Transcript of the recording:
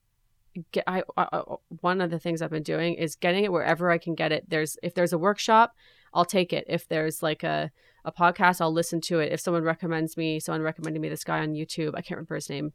get I, I one of the things I've been doing is getting it wherever I can get it. There's if there's a workshop, I'll take it. If there's like a, a podcast, I'll listen to it. If someone recommends me, someone recommended me this guy on YouTube. I can't remember his name.